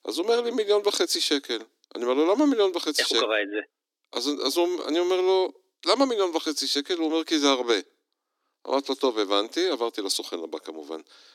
אז הוא אומר לי מיליון וחצי שקל. אני אומר לו, למה מיליון וחצי איך שקל? איך הוא קרא את זה? אז, אז הוא, אני אומר לו, למה מיליון וחצי שקל? הוא אומר, כי זה הרבה. אמרת לו, טוב, הבנתי, עברתי לסוכן הבא כמובן.